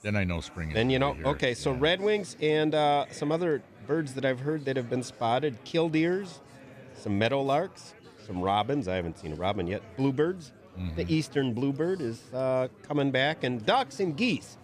then I know spring is. And right you know, here. okay. Yeah. So red wings and uh, some other birds that I've heard that have been spotted: killdeers, some meadow larks. Some robins. I haven't seen a robin yet. Bluebirds. Mm-hmm. The Eastern bluebird is uh, coming back. And ducks and geese.